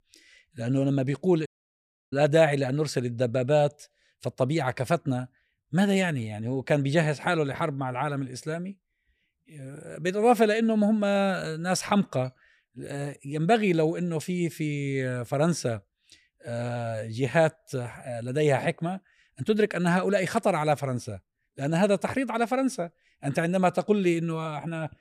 لانه لما بيقول لا داعي لان نرسل الدبابات فالطبيعه كفتنا ماذا يعني يعني هو كان بيجهز حاله لحرب مع العالم الاسلامي؟ بالاضافه لانه هم ناس حمقى ينبغي لو انه في في فرنسا جهات لديها حكمه ان تدرك ان هؤلاء خطر على فرنسا لان هذا تحريض على فرنسا، انت عندما تقول لي انه احنا